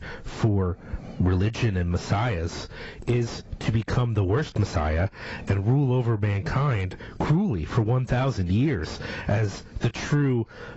for religion and messiahs is to become the worst messiah and rule over mankind cruelly for one thousand years as the true.